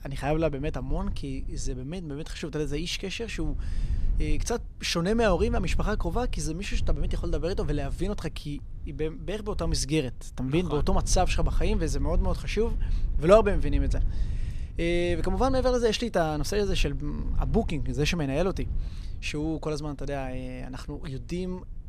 חייב לה באמת המון, כי זה באמת באמת חשוב. אתה יודע, זה איש קשר שהוא uh, קצת שונה מההורים והמשפחה הקרובה, כי זה מישהו שאתה באמת יכול לדבר איתו ולהבין אותך, כי היא ב- בערך באותה מסגרת. אתה מבין? נכון. באותו מצב שלך בחיים, וזה מאוד מאוד חשוב, ולא הרבה מבינים את זה. Uh, וכמובן, מעבר לזה, יש לי את הנושא הזה של הבוקינג, זה שמנהל אותי. שהוא כל הזמן, אתה יודע, אנחנו יודעים